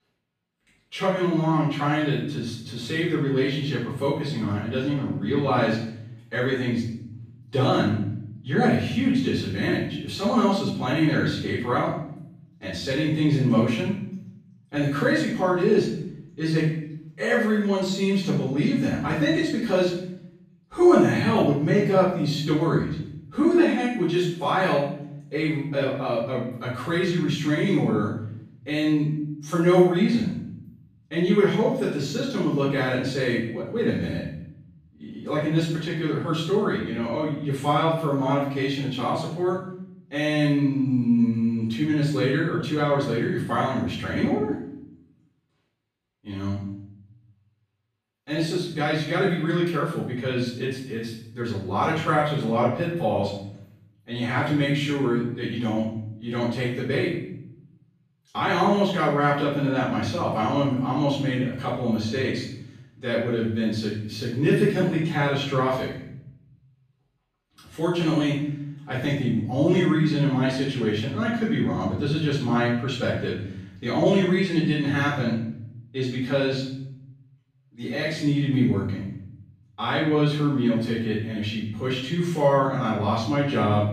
chugging along, trying to to to save the relationship or focusing on it, and doesn't even realize everything's done, you're at a huge disadvantage. If someone else is planning their escape route. And setting things in motion, and the crazy part is, is that everyone seems to believe them. I think it's because who in the hell would make up these stories? Who the heck would just file a a, a a crazy restraining order, and for no reason? And you would hope that the system would look at it and say, "Wait a minute!" Like in this particular her story, you know, oh, you filed for a modification of child support and two minutes later or two hours later you're filing a restraining order you know and it says guys you got to be really careful because it's it's there's a lot of traps there's a lot of pitfalls and you have to make sure that you don't you don't take the bait i almost got wrapped up into that myself i almost made a couple of mistakes that would have been significantly catastrophic fortunately i think the only reason in my situation and i could be wrong but this is just my perspective the only reason it didn't happen is because the ex needed me working i was her meal ticket and if she pushed too far and i lost my job